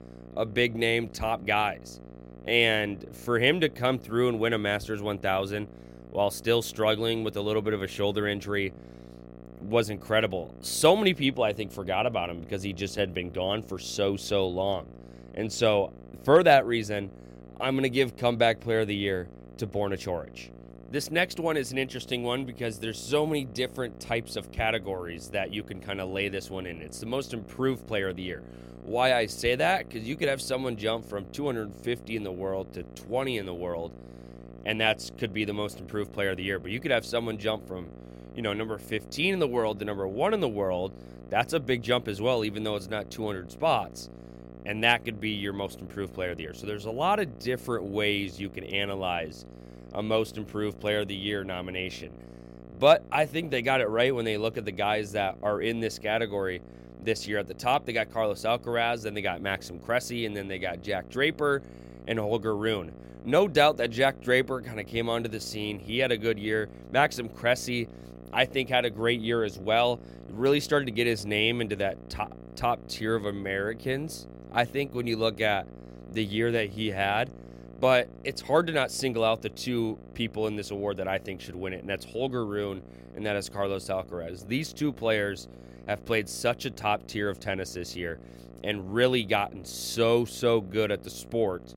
of big name top guys. And for him to come through and win a Masters 1000 while still struggling with a little bit of a shoulder injury was incredible. So many people, I think, forgot about him because he just had been gone for so, so long. And so, for that reason, I'm going to give Comeback Player of the Year to Borna Chorich. This next one is an interesting one because there's so many different types of categories that you can kind of lay this one in. It's the most improved player of the year. Why I say that? Because you could have someone jump from 250 in the world to 20 in the world, and that could be the most improved player of the year. But you could have someone jump from, you know, number 15 in the world to number one in the world. That's a big jump as well, even though it's not 200 spots. And that could be your most improved player of the year. So there's a lot of different ways you can analyze a most improved player of the year nomination. But I think they got it right when they look at the guys that are in this category this year. At the top, they got Carlos Alcaraz, then they got Maxim Cressy, and then they got Jack Draper and Holger Roon. No doubt that Jack Draper kind of came onto the scene. He had a good year. Maxim Cressy, I think, had a great year as well. He really started to get his name into that top, top tier of Americans. I think when you look at the year that he had, but it's hard to not single out the two people in this award that I think should win it, and that's Holger Roon and that is Carlos Alcaraz. These two players have played such a top tier of tennis this year and really gotten so, so good at the sport